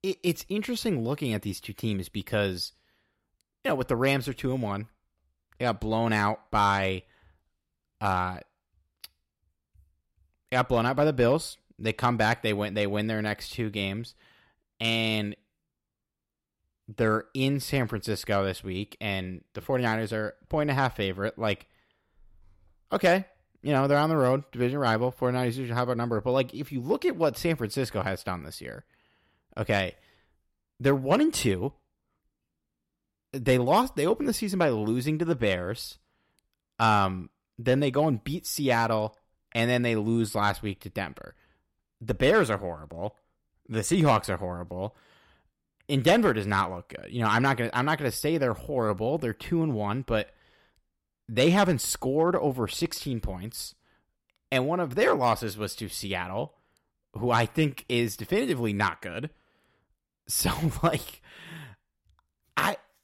it, it's interesting looking at these two teams because, you know, with the Rams, are two and one. They got blown out by. Uh, Got blown out by the Bills. They come back. They win they win their next two games. And they're in San Francisco this week. And the 49ers are point and a half favorite. Like, okay. You know, they're on the road. Division rival. 49ers usually have a number. But like if you look at what San Francisco has done this year, okay. They're one and two. They lost they opened the season by losing to the Bears. Um, then they go and beat Seattle. And then they lose last week to Denver. The Bears are horrible. The Seahawks are horrible. And Denver does not look good. You know, I'm not gonna I'm not gonna say they're horrible. They're two and one, but they haven't scored over sixteen points. And one of their losses was to Seattle, who I think is definitively not good. So, like I